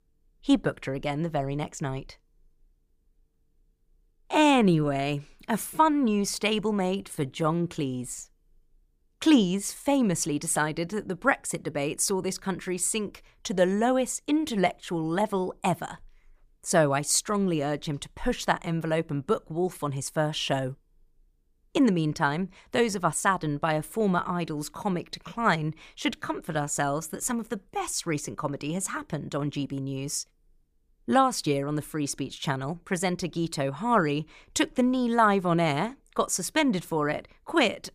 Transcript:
He booked her again the very next night. Anyway, a fun new stablemate for John Cleese. Cleese famously decided that the Brexit debate saw this country sink to the lowest intellectual level ever. So I strongly urge him to push that envelope and book Wolf on his first show. In the meantime, those of us saddened by a former idol's comic decline should comfort ourselves that some of the best recent comedy has happened on GB News. Last year on the Free Speech Channel, presenter Gito Hari took the knee live on air, got suspended for it, quit,